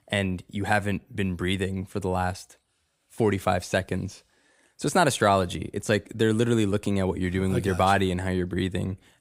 and you haven't been breathing for the last 45 seconds. So it's not astrology. It's like they're literally looking at what you're doing I with your you. body and how you're breathing,